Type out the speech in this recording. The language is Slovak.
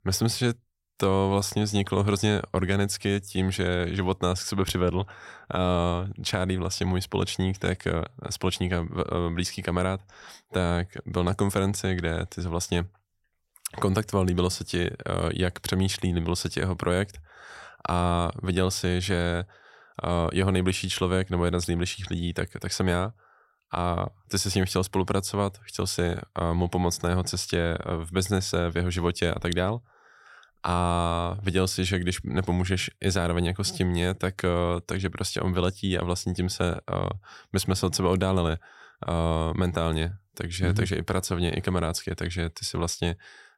myslím si, že to vlastně vzniklo hrozně organicky tím, že život nás k sebe přivedl. Charlie, vlastně můj spoločník, tak společník a blízký kamarád, tak byl na konferenci, kde ty se vlastně kontaktoval, líbilo se ti, jak přemýšlí, líbilo se ti jeho projekt a viděl si, že jeho nejbližší člověk nebo jeden z nejbližších lidí, tak, tak jsem já a ty si s ním chtěl spolupracovat, chtěl si mu pomoct na jeho cestě v biznise, v jeho životě a tak dál a viděl si, že když nepomůžeš i zároveň jako s tím mě, tak, takže prostě on vyletí a vlastně tím se, my jsme se od sebe oddálili mentálně, takže, mm -hmm. takže i pracovně, i kamarádsky, takže ty si vlastně